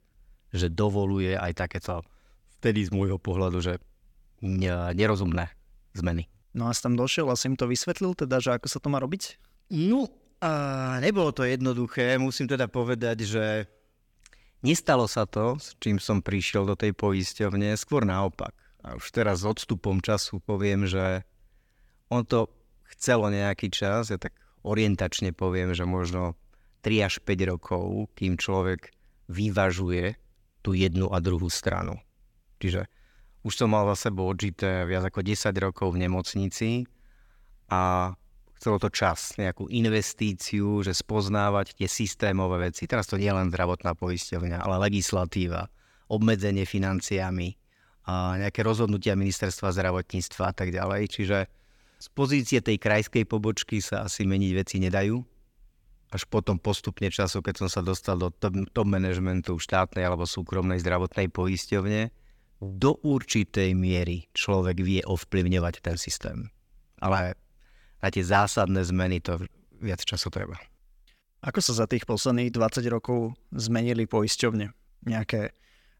že dovoluje aj takéto vtedy z môjho pohľadu, že nerozumné zmeny. No a si tam došiel a si im to vysvetlil, teda, že ako sa to má robiť? No, a nebolo to jednoduché, musím teda povedať, že nestalo sa to, s čím som prišiel do tej poisťovne, skôr naopak. A už teraz s odstupom času poviem, že on to chcelo nejaký čas, ja tak orientačne poviem, že možno 3 až 5 rokov, kým človek vyvažuje tú jednu a druhú stranu. Čiže už som mal za sebou odžité viac ako 10 rokov v nemocnici a chcelo to čas, nejakú investíciu, že spoznávať tie systémové veci. Teraz to nie je len zdravotná poistevňa, ale legislatíva, obmedzenie financiami, a nejaké rozhodnutia ministerstva zdravotníctva a tak ďalej. Čiže z pozície tej krajskej pobočky sa asi meniť veci nedajú. Až potom postupne času, keď som sa dostal do top managementu štátnej alebo súkromnej zdravotnej poisťovne, do určitej miery človek vie ovplyvňovať ten systém. Ale na tie zásadné zmeny to viac času treba. Ako sa za tých posledných 20 rokov zmenili poisťovne? Nejaké